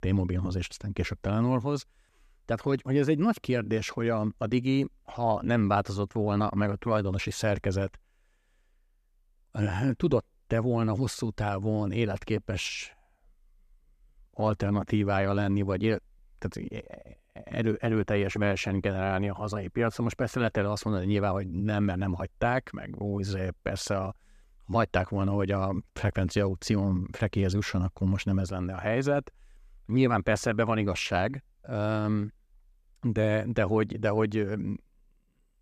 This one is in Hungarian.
t mobilhoz és aztán később Telenorhoz. Tehát, hogy, hogy ez egy nagy kérdés, hogy a, a, Digi, ha nem változott volna, meg a tulajdonosi szerkezet tudott de volna hosszú távon életképes alternatívája lenni, vagy előteljes erő, erőteljes generálni a hazai piacon. Most persze lehet erre azt mondani, hogy nyilván, hogy nem, mert nem hagyták, meg ó, persze a, hagyták volna, hogy a frekvencia aukción frekéhez akkor most nem ez lenne a helyzet. Nyilván persze ebben van igazság, de, de, hogy, de hogy